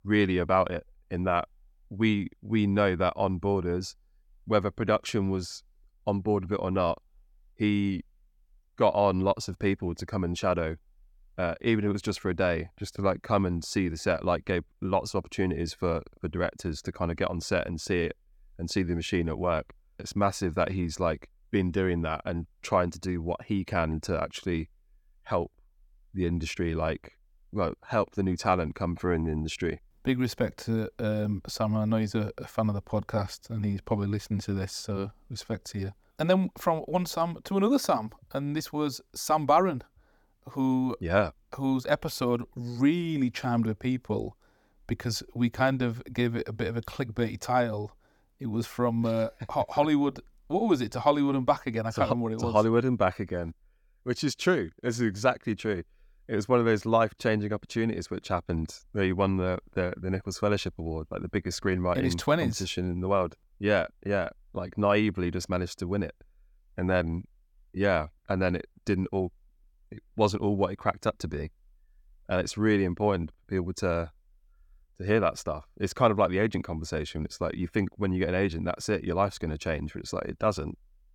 really about it in that we, we know that on borders, whether production was on board of it or not, he got on lots of people to come and shadow uh, even if it was just for a day just to like come and see the set like gave lots of opportunities for the directors to kind of get on set and see it and see the machine at work it's massive that he's like been doing that and trying to do what he can to actually help the industry like well help the new talent come through in the industry big respect to um sam i know he's a fan of the podcast and he's probably listening to this so respect to you and then from one Sam to another Sam. And this was Sam Baron who yeah whose episode really charmed with people because we kind of gave it a bit of a clickbaity title. It was from uh, Hollywood what was it to Hollywood and Back Again? I can't to remember what it to was. Hollywood and Back Again. Which is true. This is exactly true. It was one of those life changing opportunities which happened They won the, the the Nichols Fellowship Award, like the biggest screenwriter in his 20s. competition in the world. Yeah, yeah. Like naively, just managed to win it, and then, yeah, and then it didn't all, it wasn't all what it cracked up to be, and it's really important for people to, to hear that stuff. It's kind of like the agent conversation. It's like you think when you get an agent, that's it, your life's going to change, but it's like it doesn't.